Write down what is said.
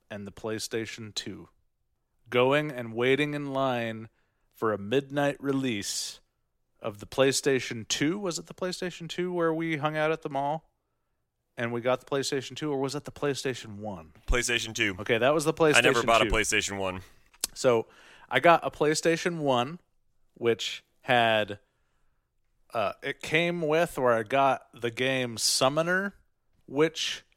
and the PlayStation 2, going and waiting in line. For a midnight release of the PlayStation 2. Was it the PlayStation 2 where we hung out at the mall and we got the PlayStation 2 or was it the PlayStation 1? PlayStation 2. Okay, that was the PlayStation I never bought 2. a PlayStation 1. So I got a PlayStation 1 which had. Uh, it came with or I got the game Summoner which